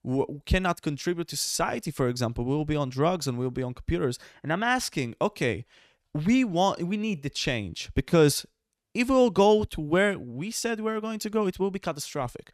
who cannot contribute to society, for example, we will be on drugs and we will be on computers. And I'm asking, okay. We want we need the change because if we'll go to where we said we we're going to go, it will be catastrophic.